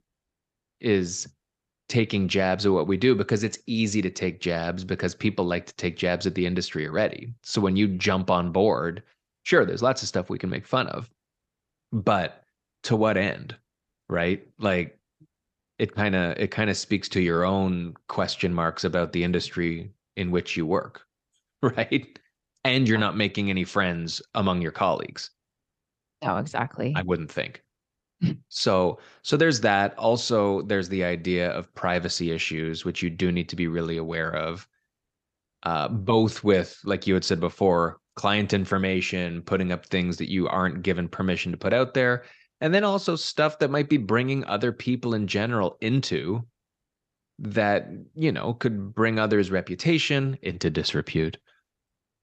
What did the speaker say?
is taking jabs at what we do because it's easy to take jabs because people like to take jabs at the industry already so when you jump on board sure there's lots of stuff we can make fun of but to what end right like it kind of it kind of speaks to your own question marks about the industry in which you work right and you're not making any friends among your colleagues oh no, exactly i wouldn't think so, so there's that. Also, there's the idea of privacy issues, which you do need to be really aware of. Uh, both with, like you had said before, client information, putting up things that you aren't given permission to put out there, and then also stuff that might be bringing other people in general into that you know could bring others' reputation into disrepute.